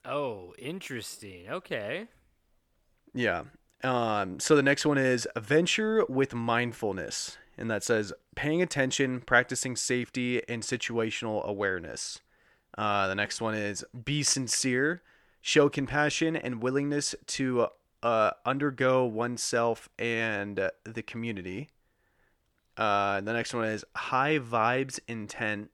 Oh, interesting. Okay. Yeah. Um. So the next one is venture with mindfulness, and that says paying attention, practicing safety, and situational awareness. Uh. The next one is be sincere. Show compassion and willingness to uh, undergo oneself and the community. Uh, the next one is high vibes intent,